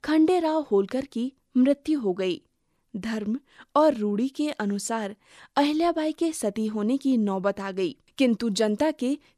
खंडेराव होलकर की मृत्यु हो गई धर्म और रूढ़ी के अनुसार अहल्याबाई के सती होने की नौबत आ गई, किंतु जनता के